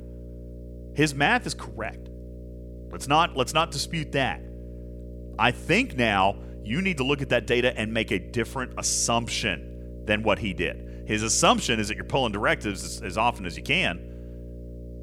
his math is correct let's not let's not dispute that i think now you need to look at that data and make a different assumption than what he did his assumption is that you're pulling directives as, as often as you can